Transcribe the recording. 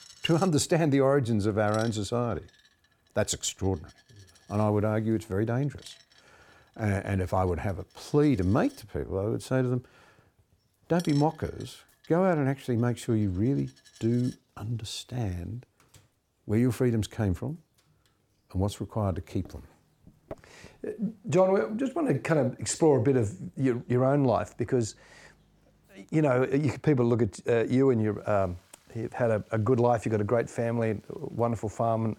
to understand the origins of our own society. That's extraordinary and i would argue it's very dangerous. and if i would have a plea to make to people, i would say to them, don't be mockers. go out and actually make sure you really do understand where your freedoms came from and what's required to keep them. john, i just want to kind of explore a bit of your own life because, you know, people look at you and you've had a good life, you've got a great family, wonderful farm,